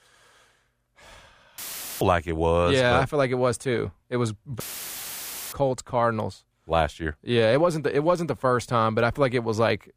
feel like it was. Yeah, I feel like it was too. It was Browns, Colts, Cardinals last year. Yeah, it wasn't the, it wasn't the first time, but I feel like it was like